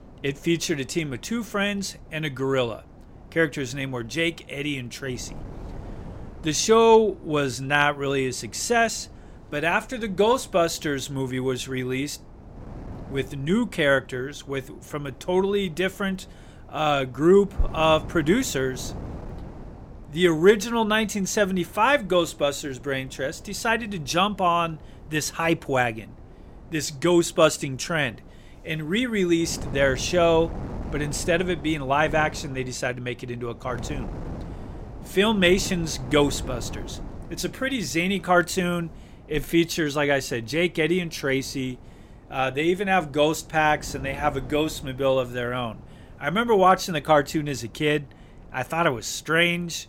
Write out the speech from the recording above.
It featured a team of two friends and a gorilla. Characters' names were Jake, Eddie, and Tracy. The show was not really a success. But after the Ghostbusters movie was released with new characters with from a totally different uh, group of producers, the original 1975 Ghostbusters Brain Trust decided to jump on this hype wagon, this ghostbusting trend, and re released their show. But instead of it being live action, they decided to make it into a cartoon. Filmation's Ghostbusters. It's a pretty zany cartoon. It features, like I said, Jake, Eddie and Tracy. Uh, they even have ghost packs, and they have a ghost mobile of their own. I remember watching the cartoon as a kid. I thought it was strange.